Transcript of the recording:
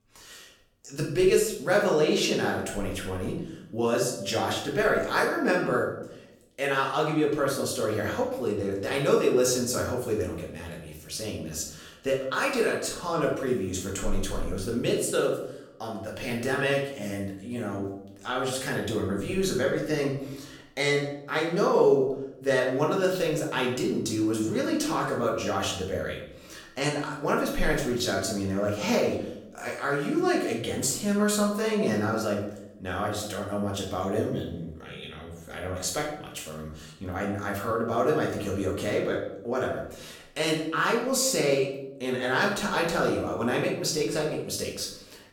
The biggest revelation out of 2020 was Josh DeBerry. I remember, and I'll give you a personal story here. Hopefully, they I know they listen, so hopefully they don't get mad at me for saying this. That I did a ton of previews for 2020. It was the midst of um the pandemic, and you know I was just kind of doing reviews of everything, and I know. That one of the things I didn't do was really talk about Josh DeBerry, and one of his parents reached out to me and they were like, "Hey, are you like against him or something?" And I was like, "No, I just don't know much about him, and I, you know, I don't expect much from him. You know, I, I've heard about him. I think he'll be okay, but whatever." And I will say, and and I'm t- I tell you, when I make mistakes, I make mistakes,